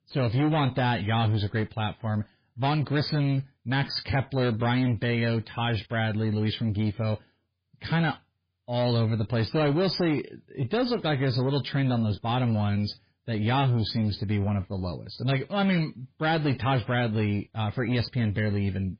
So if you want that Yahoo's a great platform. Von Grissom, Max Kepler, Brian Bayo, Taj Bradley, Luis Rongifo kind of all over the place. Though I will say, it does look like there's a little trend on those bottom ones that Yahoo seems to be one of the lowest. i like, well, I mean, Bradley Taj Bradley uh, for ESPN barely even